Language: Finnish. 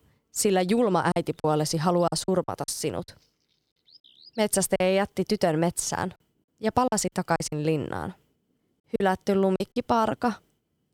sillä julma äitipuolesi haluaa surmata sinut. Metsästä ei jätti tytön metsään ja palasi takaisin linnaan. Hylätty lumikki parka